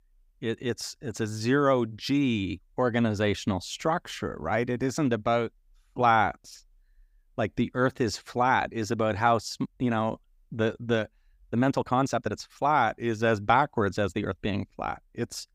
it's it's a zero g organizational structure. Right. It isn't about flat like the earth is flat is about how you know the the the mental concept that it's flat is as backwards as the earth being flat it's